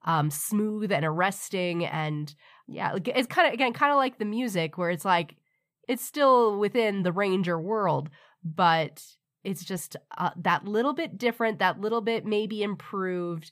um, smooth and arresting. And yeah, it's kind of again, kind of like the music where it's like it's still within the Ranger world, but it's just uh, that little bit different, that little bit maybe improved,